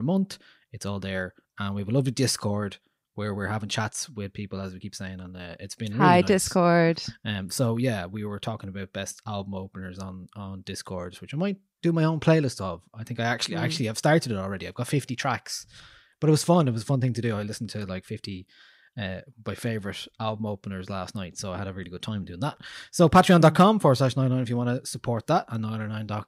a month it's all there and we've a lovely discord where we're having chats with people as we keep saying on uh, it's been really Hi nice. Discord. discord um, so yeah we were talking about best album openers on on Discord, which i might do my own playlist of i think i actually, mm. actually have started it already i've got 50 tracks but it was fun it was a fun thing to do i listened to like 50 uh my favorite album openers last night so i had a really good time doing that so patreon.com forward slash 99 if you want to support that and